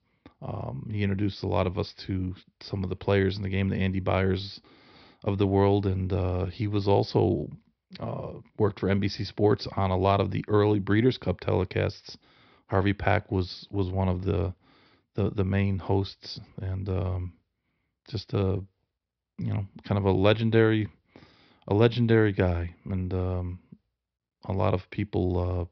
um he introduced a lot of us to some of the players in the game the andy byers of the world and uh he was also uh worked for nbc sports on a lot of the early breeders cup telecasts harvey pack was was one of the the the main hosts and um just a you know kind of a legendary a legendary guy and um a lot of people uh